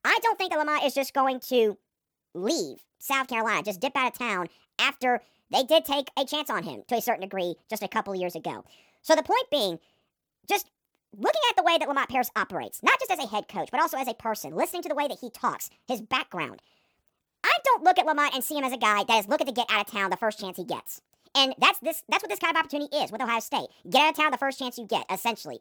I don't think that Lamont is just going to leave South Carolina, just dip out of town after they did take a chance on him to a certain degree just a couple of years ago. So, the point being, just looking at the way that Lamont Paris operates, not just as a head coach, but also as a person, listening to the way that he talks, his background, I don't look at Lamont and see him as a guy that is looking to get out of town the first chance he gets. And that's this that's what this kind of opportunity is with Ohio State. Get out of town the first chance you get essentially